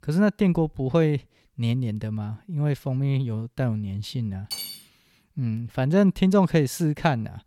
可是那电锅不会黏黏的吗？因为蜂蜜有带有粘性啊。嗯，反正听众可以试试看的、啊